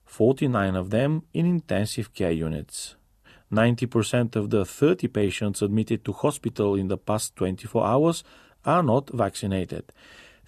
49 of them in intensive care units. 90% of the 30 patients admitted to hospital in the past 24 hours are not vaccinated.